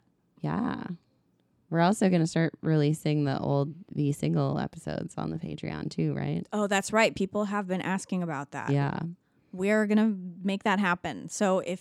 Yeah. We're also gonna start releasing the old v Single episodes on the Patreon too, right? Oh, that's right. People have been asking about that. Yeah. We are gonna make that happen. So